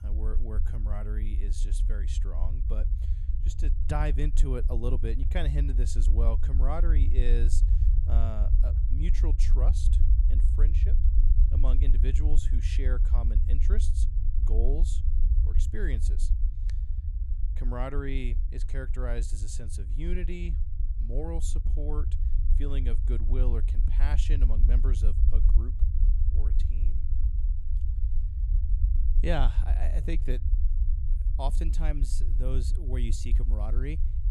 where, where camaraderie is just very strong. but just to dive into it a little bit, and you kind of hinted this as well, camaraderie is uh, a mutual trust and friendship among individuals who share common interests, goals, or experiences. Camaraderie is characterized as a sense of unity, moral support, feeling of goodwill or compassion among members of a group or a team. Yeah, I, I think that oftentimes those where you see camaraderie,